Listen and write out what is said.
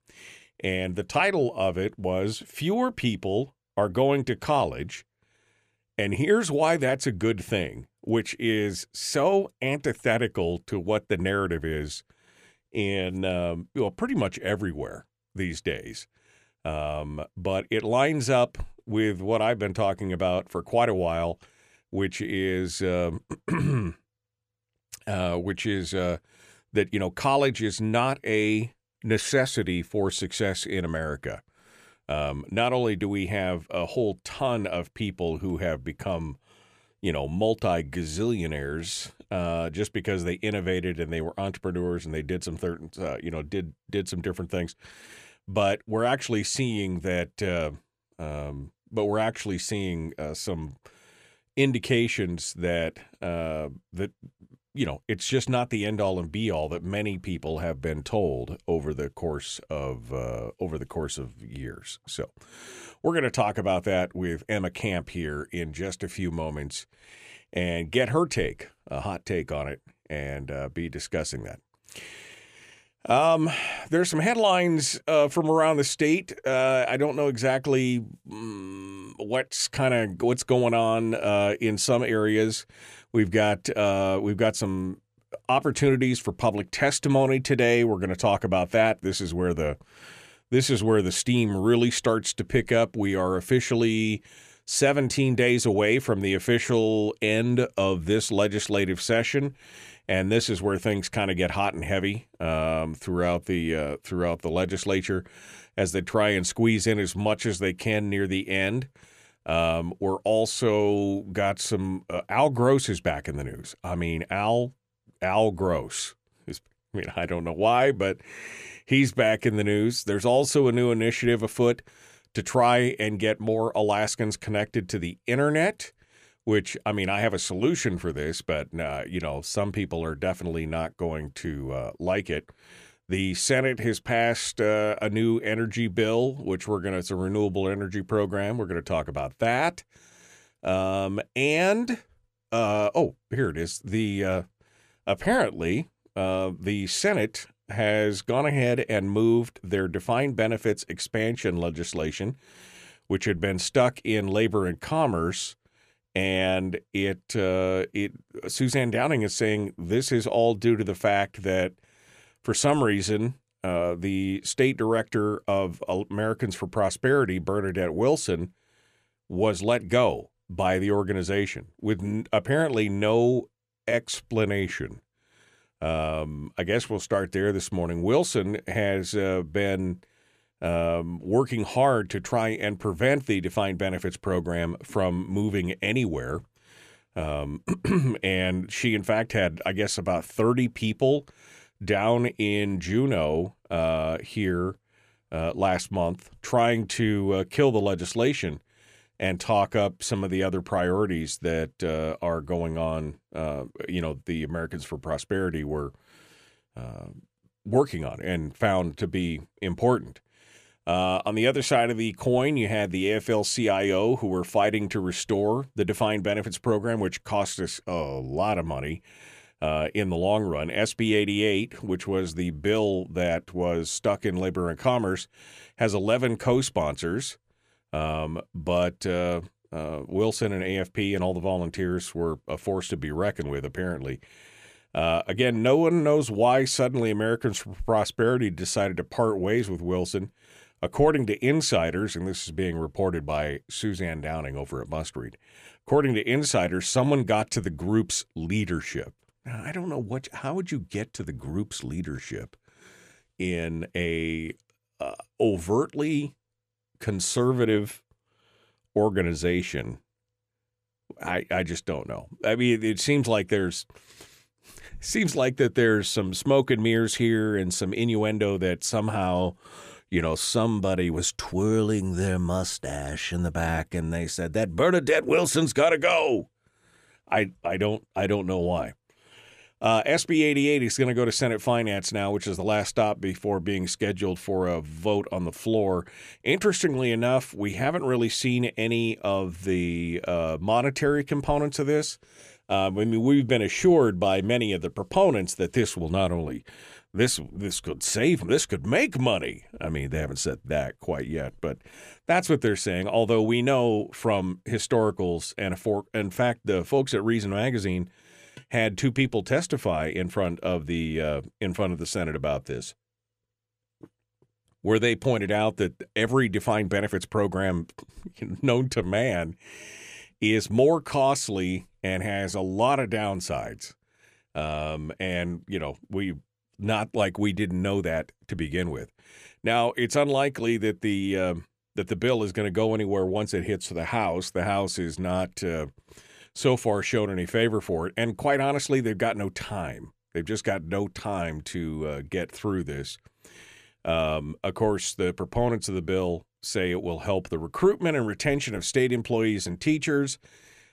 and the title of it was "Fewer People Are Going to College," and here's why that's a good thing, which is so antithetical to what the narrative is in um, well, pretty much everywhere these days. Um, but it lines up with what I've been talking about for quite a while, which is uh, uh, which is uh, that you know college is not a necessity for success in America. Um, not only do we have a whole ton of people who have become, you know, multi gazillionaires, uh just because they innovated and they were entrepreneurs and they did some certain uh, you know, did did some different things. But we're actually seeing that uh, um but we're actually seeing uh, some indications that uh that you know it's just not the end all and be all that many people have been told over the course of uh, over the course of years so we're going to talk about that with Emma Camp here in just a few moments and get her take a hot take on it and uh, be discussing that um, there's some headlines uh, from around the state. Uh, I don't know exactly um, what's kind of what's going on. Uh, in some areas, we've got uh, we've got some opportunities for public testimony today. We're going to talk about that. This is where the this is where the steam really starts to pick up. We are officially 17 days away from the official end of this legislative session. And this is where things kind of get hot and heavy um, throughout the uh, throughout the legislature, as they try and squeeze in as much as they can near the end. Um, we're also got some uh, Al Gross is back in the news. I mean Al Al Gross. Is, I mean I don't know why, but he's back in the news. There's also a new initiative afoot to try and get more Alaskans connected to the internet which i mean i have a solution for this but uh, you know some people are definitely not going to uh, like it the senate has passed uh, a new energy bill which we're going to it's a renewable energy program we're going to talk about that um, and uh, oh here it is the uh, apparently uh, the senate has gone ahead and moved their defined benefits expansion legislation which had been stuck in labor and commerce and it uh, it Suzanne Downing is saying this is all due to the fact that for some reason, uh, the state director of Americans for Prosperity, Bernadette Wilson, was let go by the organization with n- apparently no explanation. Um, I guess we'll start there this morning. Wilson has uh, been, um, working hard to try and prevent the defined benefits program from moving anywhere. Um, and she, in fact, had, I guess, about 30 people down in Juneau uh, here uh, last month trying to uh, kill the legislation and talk up some of the other priorities that uh, are going on. Uh, you know, the Americans for Prosperity were uh, working on and found to be important. Uh, on the other side of the coin, you had the AFL CIO who were fighting to restore the defined benefits program, which cost us a lot of money uh, in the long run. SB 88, which was the bill that was stuck in labor and commerce, has 11 co sponsors, um, but uh, uh, Wilson and AFP and all the volunteers were a force to be reckoned with, apparently. Uh, again, no one knows why suddenly Americans for Prosperity decided to part ways with Wilson according to insiders and this is being reported by Suzanne downing over at Must Read, according to insiders someone got to the group's leadership I don't know what how would you get to the group's leadership in a uh, overtly conservative organization I I just don't know I mean it seems like there's seems like that there's some smoke and mirrors here and some innuendo that somehow you know, somebody was twirling their mustache in the back, and they said that Bernadette Wilson's got to go. I I don't I don't know why. Uh, SB eighty eight is going to go to Senate Finance now, which is the last stop before being scheduled for a vote on the floor. Interestingly enough, we haven't really seen any of the uh, monetary components of this. Uh, I mean, we've been assured by many of the proponents that this will not only this this could save this could make money. I mean, they haven't said that quite yet, but that's what they're saying. Although we know from historicals and for, in fact, the folks at Reason Magazine had two people testify in front of the uh, in front of the Senate about this, where they pointed out that every defined benefits program known to man is more costly and has a lot of downsides, um, and you know we. Not like we didn't know that to begin with. Now it's unlikely that the uh, that the bill is going to go anywhere once it hits the House. The House is not uh, so far shown any favor for it, and quite honestly, they've got no time. They've just got no time to uh, get through this. Um, of course, the proponents of the bill say it will help the recruitment and retention of state employees and teachers